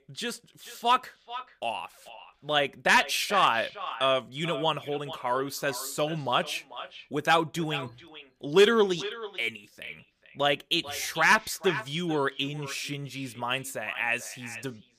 Just fuck off. Like, that shot of Unit 1 holding Karu says so much without doing literally anything. Like it yeah. traps the viewer in Shinji's mindset as he's de-